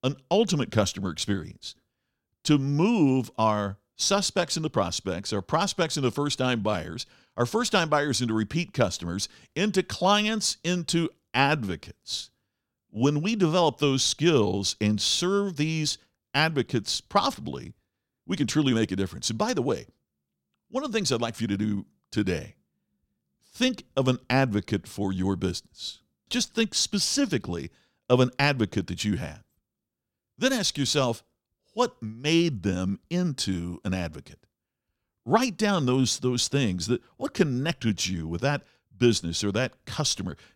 an ultimate customer experience to move our suspects into prospects, our prospects into first time buyers, our first time buyers into repeat customers, into clients into advocates. When we develop those skills and serve these advocates profitably, we can truly make a difference. And by the way, one of the things I'd like for you to do today, think of an advocate for your business. Just think specifically of an advocate that you had. Then ask yourself what made them into an advocate. Write down those those things that what connected you with that business or that customer